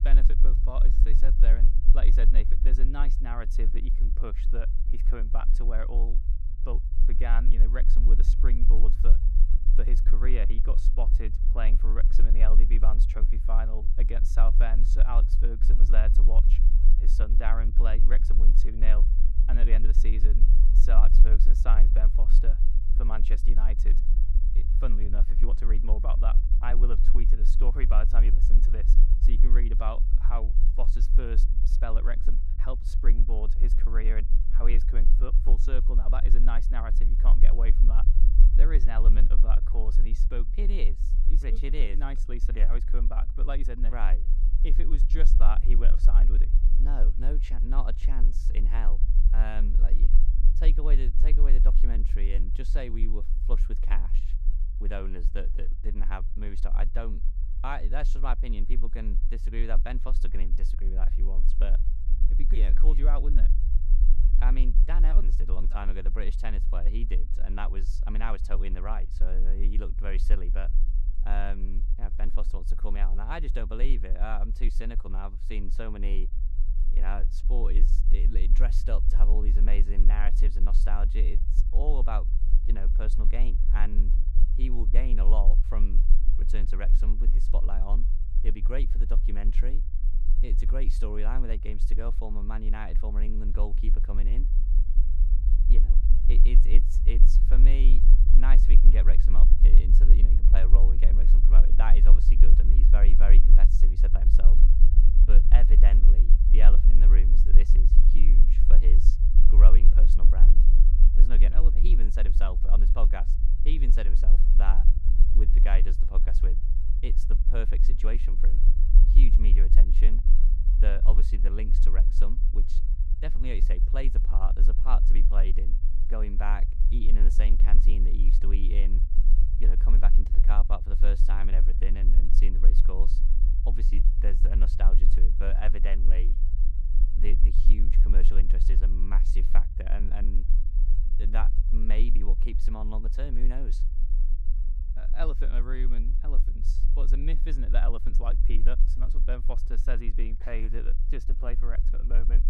benefit both parties, as they said there. And like you said, Nathan, there's a nice narrative that you can push that he's coming back to where it all began. You know, Wrexham were the springboard for, for his career. He got spotted playing for Wrexham in the LDV Vans Trophy final against Southend. Sir so Alex Ferguson was there to watch his son Darren play. Wrexham win 2 0. And at the end of the season, Sir Alex Ferguson signs Ben Foster for Manchester United. Funnily enough, if you want to read more about that, i will have tweeted a story by the time you listen to this so you can read about how foster's first spell at wrexham helped springboard his career and how he is coming full circle now that is a nice narrative you can't get away from that there is an element of that of course and he spoke it is he said it, it is nicely said i yeah. was coming back but like you said Nick, right. if it was just that he wouldn't have signed would he no no cha- not a chance in hell um, Like, yeah. take, away the, take away the documentary and just say we were flush with cash with owners that, that didn't have movie star, I don't, I that's just my opinion. People can disagree with that. Ben Foster can even disagree with that if he wants, but. It'd be good if yeah, he called it, you out, wouldn't it? I mean, Dan Evans oh, did a long that. time ago, the British tennis player, he did. And that was, I mean, I was totally in the right. So he looked very silly, but um, yeah, Ben Foster wants to call me out. And I just don't believe it. I'm too cynical now. I've seen so many, you know, sport is it, it dressed up to have all these amazing narratives and nostalgia. It's all about, you know, personal gain. And. He will gain a lot from return to Wrexham with his spotlight on. he will be great for the documentary. It's a great storyline with eight games to go. Former Man United, former England goalkeeper coming in. You know, it's it, it's it's for me nice if we can get Wrexham up in so that. You know, he can play a role in getting Wrexham promoted. That is obviously good, and he's very very competitive. He said that himself. But evidently, the elephant in the room is that this is huge for his growing personal brand. There's no getting. He even said himself on this podcast. He even said himself that with the guy he does the podcast with, it's the perfect situation for him. Huge media attention. The obviously the links to Rexham, which definitely you say plays a part. There's a part to be played in going back, eating in the same canteen that he used to eat in. You know, coming back into the car park for the first time and everything, and, and seeing the race course. Obviously, there's a nostalgia to it, but evidently, the the huge commercial interest is a massive factor, and and. That may be what keeps him on longer term. Who knows? Uh, elephant in a room and elephants. Well, it's a myth, isn't it, that elephants like peanuts? And that's what Ben Foster says he's being paid just to play for Rector at the moment.